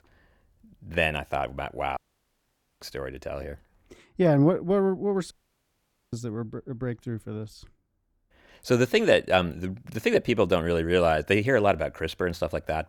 Then I thought, about, wow, big story to tell here. Yeah, and what what were, what were some advances that were a br- breakthrough for this? So the thing that um, the, the thing that people don't really realize they hear a lot about CRISPR and stuff like that,